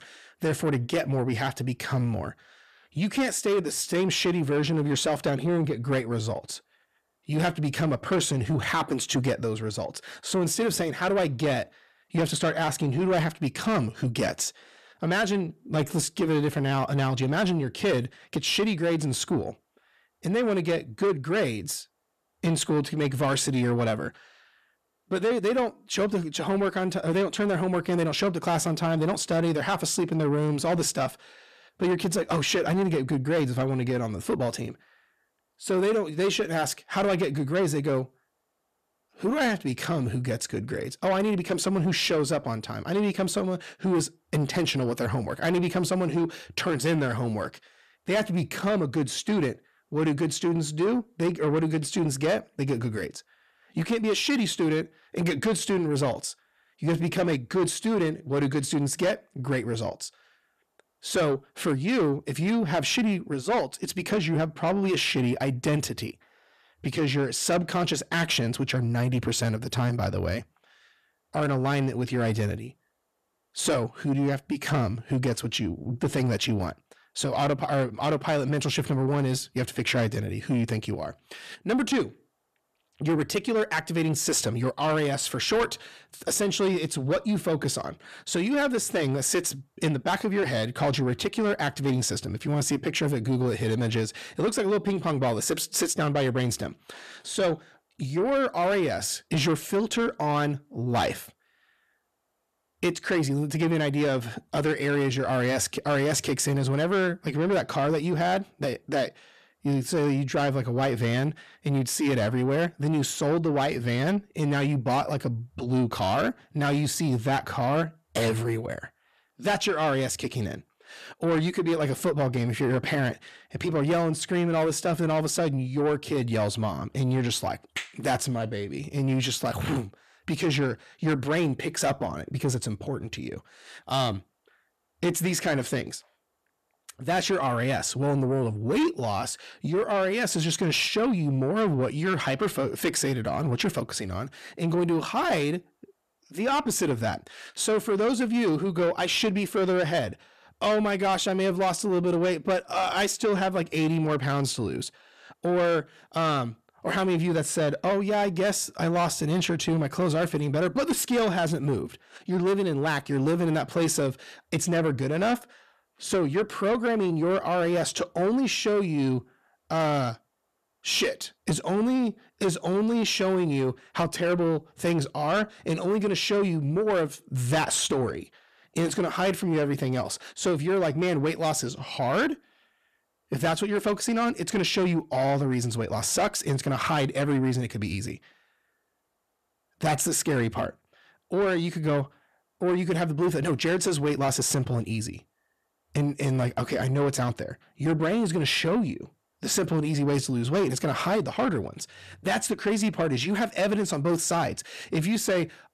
Therefore, to get more, we have to become more. You can't stay the same shitty version of yourself down here and get great results. You have to become a person who happens to get those results. So instead of saying, How do I get? you have to start asking, Who do I have to become who gets? Imagine, like, let's give it a different analogy. Imagine your kid gets shitty grades in school and they want to get good grades in school to make varsity or whatever but they, they don't show up to homework on time they don't turn their homework in they don't show up to class on time they don't study they're half asleep in their rooms all this stuff but your kids like oh shit i need to get good grades if i want to get on the football team so they don't they shouldn't ask how do i get good grades they go who do i have to become who gets good grades oh i need to become someone who shows up on time i need to become someone who is intentional with their homework i need to become someone who turns in their homework they have to become a good student what do good students do they or what do good students get they get good grades you can't be a shitty student and get good student results you have to become a good student what do good students get great results so for you if you have shitty results it's because you have probably a shitty identity because your subconscious actions which are 90% of the time by the way are in alignment with your identity so who do you have to become who gets what you the thing that you want so autopi- autopilot mental shift number one is you have to fix your identity who you think you are number two your reticular activating system, your RAS for short, essentially it's what you focus on. So you have this thing that sits in the back of your head called your reticular activating system. If you want to see a picture of it, Google it, hit images. It looks like a little ping pong ball that sits, sits down by your brainstem. So your RAS is your filter on life. It's crazy. To give you an idea of other areas your RAS, RAS kicks in, is whenever, like, remember that car that you had that, that, you say you drive like a white van and you'd see it everywhere. Then you sold the white van and now you bought like a blue car. Now you see that car everywhere. That's your RES kicking in. Or you could be at like a football game if you're a your parent and people are yelling, screaming, all this stuff. And then all of a sudden your kid yells mom and you're just like, That's my baby. And you just like because your your brain picks up on it because it's important to you. Um, it's these kind of things. That's your Ras. Well, in the world of weight loss, your Ras is just going to show you more of what you're hyper fixated on, what you're focusing on, and going to hide the opposite of that. So, for those of you who go, "I should be further ahead," oh my gosh, I may have lost a little bit of weight, but uh, I still have like 80 more pounds to lose. Or, um, or how many of you that said, "Oh yeah, I guess I lost an inch or two. My clothes are fitting better, but the scale hasn't moved." You're living in lack. You're living in that place of it's never good enough. So you're programming your RAS to only show you uh, shit is only is only showing you how terrible things are and only going to show you more of that story and it's going to hide from you everything else. So if you're like, man, weight loss is hard, if that's what you're focusing on, it's going to show you all the reasons weight loss sucks and it's going to hide every reason it could be easy. That's the scary part. Or you could go, or you could have the belief that no, Jared says weight loss is simple and easy. And, and like okay i know it's out there your brain is going to show you the simple and easy ways to lose weight and it's going to hide the harder ones that's the crazy part is you have evidence on both sides if you say